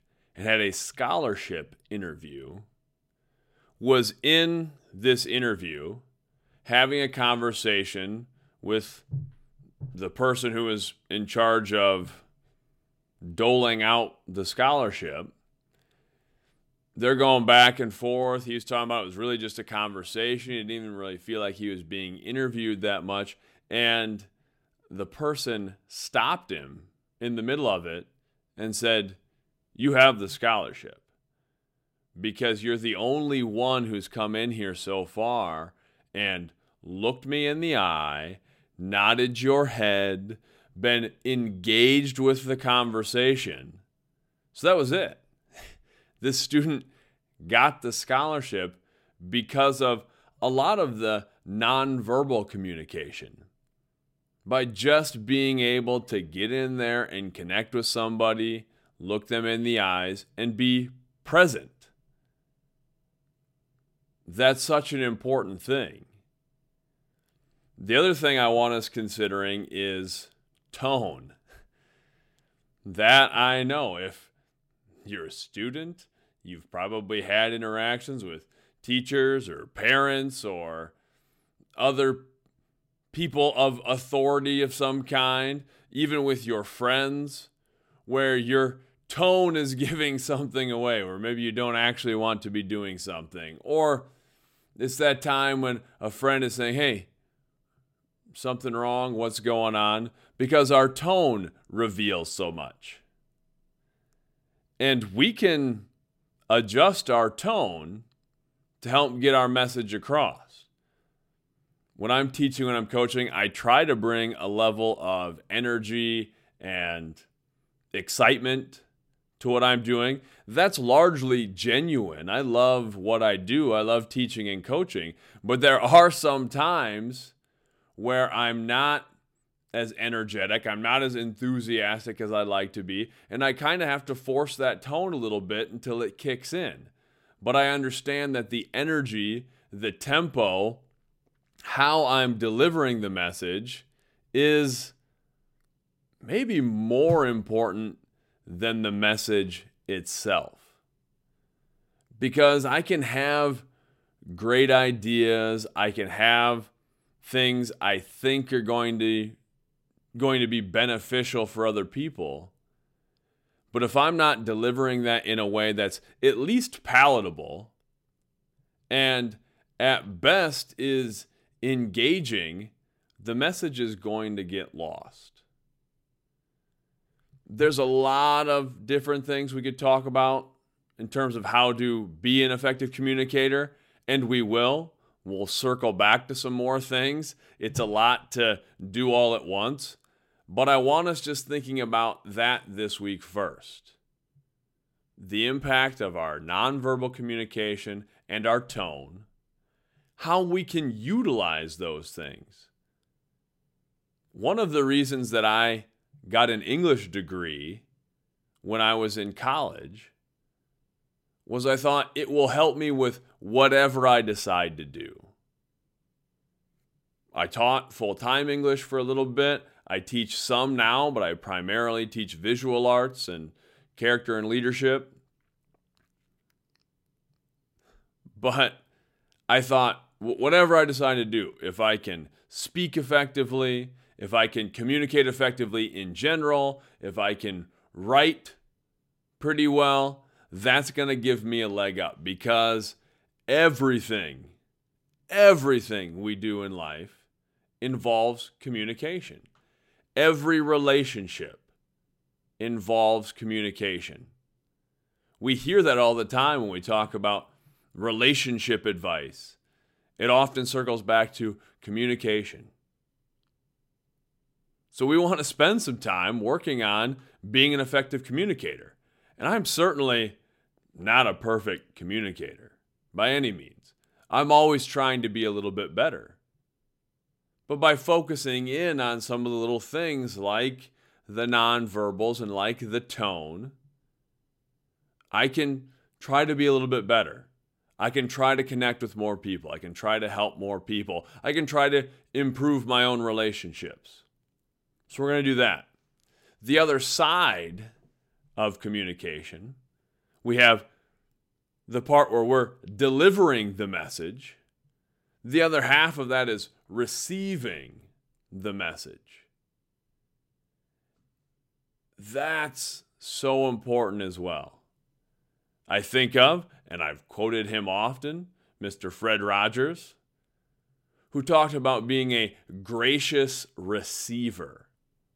and had a scholarship interview was in this interview having a conversation with the person who was in charge of doling out the scholarship They're going back and forth he was talking about it was really just a conversation he didn't even really feel like he was being interviewed that much and the person stopped him in the middle of it and said, You have the scholarship because you're the only one who's come in here so far and looked me in the eye, nodded your head, been engaged with the conversation. So that was it. This student got the scholarship because of a lot of the nonverbal communication by just being able to get in there and connect with somebody, look them in the eyes and be present. That's such an important thing. The other thing I want us considering is tone. That I know if you're a student, you've probably had interactions with teachers or parents or other People of authority of some kind, even with your friends, where your tone is giving something away, or maybe you don't actually want to be doing something. Or it's that time when a friend is saying, hey, something wrong, what's going on? Because our tone reveals so much. And we can adjust our tone to help get our message across when i'm teaching and i'm coaching i try to bring a level of energy and excitement to what i'm doing that's largely genuine i love what i do i love teaching and coaching but there are some times where i'm not as energetic i'm not as enthusiastic as i'd like to be and i kind of have to force that tone a little bit until it kicks in but i understand that the energy the tempo how I'm delivering the message is maybe more important than the message itself. Because I can have great ideas, I can have things I think are going to, going to be beneficial for other people, but if I'm not delivering that in a way that's at least palatable and at best is Engaging, the message is going to get lost. There's a lot of different things we could talk about in terms of how to be an effective communicator, and we will. We'll circle back to some more things. It's a lot to do all at once, but I want us just thinking about that this week first. The impact of our nonverbal communication and our tone. How we can utilize those things. One of the reasons that I got an English degree when I was in college was I thought it will help me with whatever I decide to do. I taught full time English for a little bit. I teach some now, but I primarily teach visual arts and character and leadership. But I thought, Whatever I decide to do, if I can speak effectively, if I can communicate effectively in general, if I can write pretty well, that's going to give me a leg up because everything, everything we do in life involves communication. Every relationship involves communication. We hear that all the time when we talk about relationship advice. It often circles back to communication. So, we want to spend some time working on being an effective communicator. And I'm certainly not a perfect communicator by any means. I'm always trying to be a little bit better. But by focusing in on some of the little things like the nonverbals and like the tone, I can try to be a little bit better. I can try to connect with more people. I can try to help more people. I can try to improve my own relationships. So, we're going to do that. The other side of communication, we have the part where we're delivering the message. The other half of that is receiving the message. That's so important as well. I think of, and I've quoted him often, Mr. Fred Rogers, who talked about being a gracious receiver.